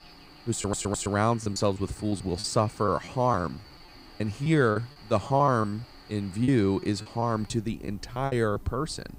who surrounds themselves with fools, will suffer harm, and here the harm. In view is harm to the entire person,